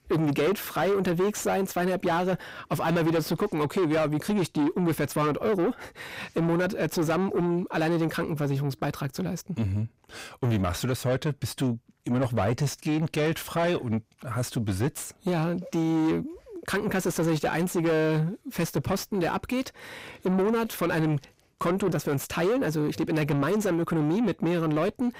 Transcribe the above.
irgendwie geldfrei unterwegs sein zweieinhalb Jahre auf einmal wieder zu gucken okay ja wie kriege ich die ungefähr 200 Euro im Monat zusammen um alleine den Krankenversicherungsbeitrag zu leisten mhm. und wie machst du das heute bist du immer noch weitestgehend geldfrei und hast du Besitz ja die Krankenkasse ist tatsächlich der einzige feste Posten, der abgeht im Monat von einem Konto, das wir uns teilen. Also, ich lebe in der gemeinsamen Ökonomie mit mehreren Leuten.